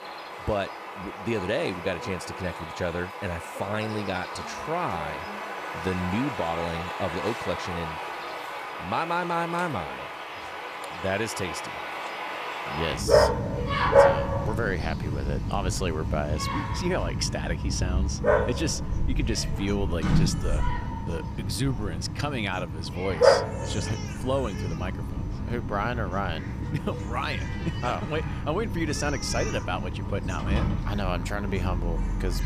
But the other day, we got a chance to connect with each other, and I finally got to try the new bottling of the Oak Collection. And my my my my my, that is tasty. Yes, it's uh, we're very happy with it. Obviously, we're biased. See how like ecstatic he sounds? It's just you could just feel like just the. The exuberance coming out of his voice—it's just flowing through the microphones. Who, hey, Brian or Ryan? no, Ryan. Oh, I'm wait, I'm waiting for you to sound excited about what you're putting out, man. I know. I'm trying to be humble because